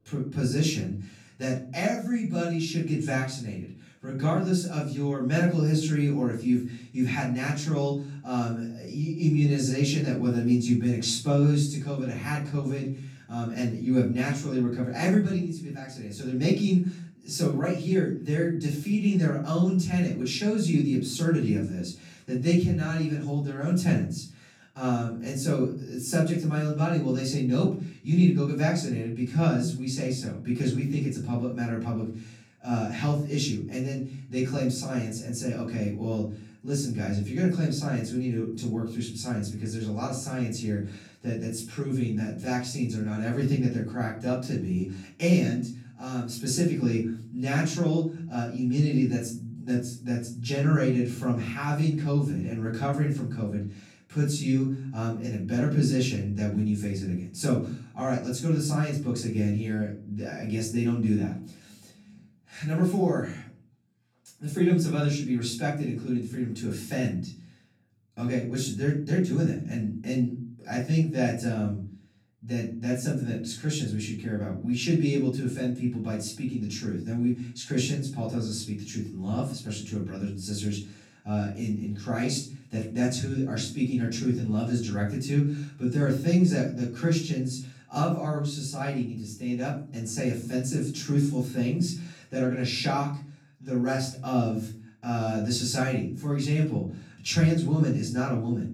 proposition that everybody should get vaccinated regardless of your medical history or if you've you've had natural um, e- immunization that whether it means you've been exposed to covid or had covid um, and you have naturally recovered everybody needs to be vaccinated so they're making so right here they're defeating their own tenant, which shows you the absurdity of this that they cannot even hold their own tenets um, and so it's subject to my own body. Will they say, Nope, you need to go get vaccinated because we say so, because we think it's a public matter of public. Uh, health issue, and then they claim science and say, "Okay, well, listen, guys, if you're going to claim science, we need to, to work through some science because there's a lot of science here that that's proving that vaccines are not everything that they're cracked up to be, and um, specifically, natural uh immunity that's that's that's generated from having COVID and recovering from COVID puts you um, in a better position that when you face it again. So, all right, let's go to the science books again. Here, I guess they don't do that." number 4 the freedoms of others should be respected including the freedom to offend okay which they're they're doing that and and i think that um that that's something that as christians we should care about we should be able to offend people by speaking the truth now we as christians paul tells us speak the truth in love especially to our brothers and sisters uh, in in christ that that's who our speaking our truth in love is directed to but there are things that the christians of our society need to stand up and say offensive truthful things that are going to shock the rest of uh, the society for example a trans woman is not a woman